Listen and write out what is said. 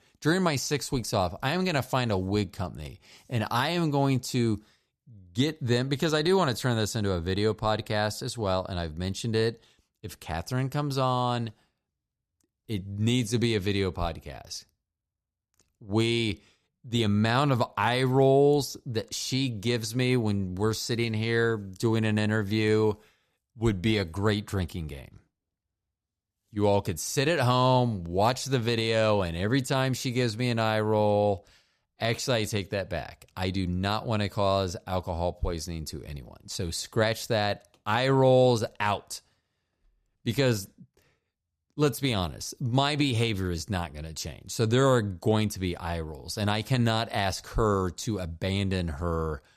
during my 6 weeks off i am going to find a wig company and i am going to get them because i do want to turn this into a video podcast as well and i've mentioned it if catherine comes on it needs to be a video podcast we, the amount of eye rolls that she gives me when we're sitting here doing an interview would be a great drinking game. You all could sit at home, watch the video, and every time she gives me an eye roll, actually, I take that back. I do not want to cause alcohol poisoning to anyone, so scratch that eye rolls out because. Let's be honest, my behavior is not going to change. So, there are going to be eye rolls, and I cannot ask her to abandon her